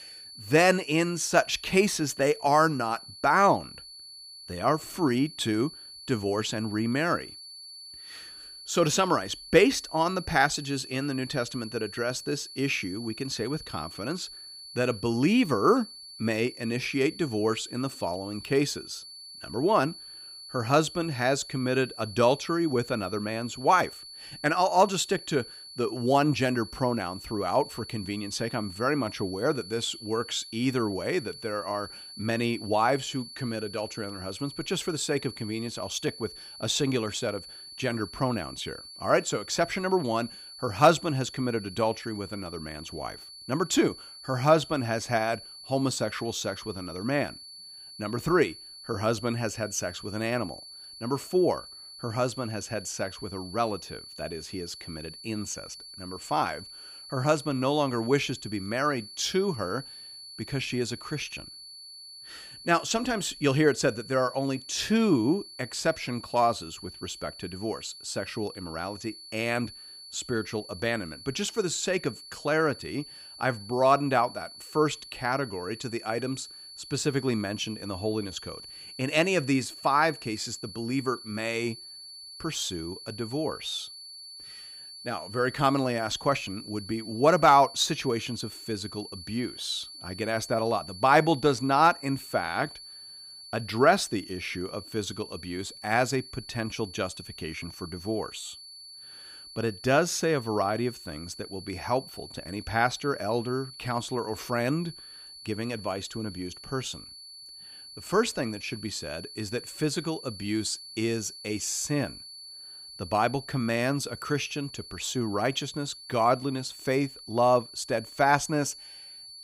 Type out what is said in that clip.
then in such cases they are not bound. They are free to divorce and remarry. So, to summarize, based on the passages in the New Testament that address this issue, we can say with confidence that a believer may initiate divorce in the following cases. Number one, her husband has committed adultery with another man's wife. And I'll, I'll just stick to the one gender pronoun throughout for convenience sake. I'm very much aware that this works either way, that there are many wives who commit adultery on their husbands, but just for the sake of convenience, I'll stick with a singular set of gender pronouns here. All right, so exception number one her husband has committed adultery with another man's wife. Number two, her husband has had homosexual sex with another man. Number three, her husband has had sex with an animal. Number four, her husband has had sex with a relative, that is, he has committed incest. Number five, her husband no longer wishes to be married to her because she is a Christian. Now, sometimes you'll hear it said that there are only two exception clauses with respect to divorce sexual immorality and spiritual abandonment. But just for the sake of clarity, I've broadened out that first category to the items. Specifically mentioned in the Holiness Code. In any of these five cases, the believer may pursue a divorce. Now, a very commonly asked question would be what about situations of physical abuse? I get asked that a lot. The Bible does not, in fact, address the issue of physical abuse as a potential justification for divorce. But it does say a variety of things that will be helpful to any pastor, elder, counselor, or friend. Giving advice to an abused person. The first thing that should be said is that physical abuse is a sin. The Bible commands a Christian to pursue righteousness, godliness, faith, love, steadfastness,